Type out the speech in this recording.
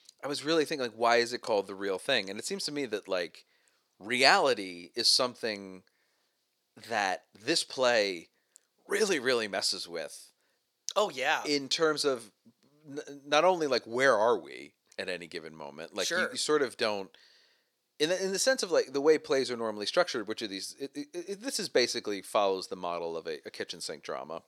I was really thinking like, why is it called the real thing? And it seems to me that like reality is something that this play really, really messes with. Oh yeah. In terms of n- not only like where are we at any given moment, like sure. you, you sort of don't in the, in the sense of like the way plays are normally structured, which are these it, it, it, this is basically follows the model of a, a kitchen sink drama,